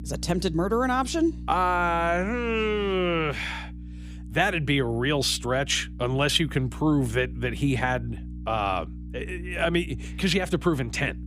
Is attempted murder an option? Uh mm, That'd be a real stretch, unless you can prove that that he had. uh, I mean, because you have to prove intent